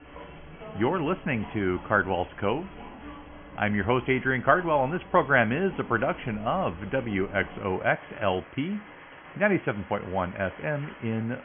You're listening to Cardwalls Cove. I'm your host, Adrian Cardwell, and this program is a production of WXOXLP 97.1 FM in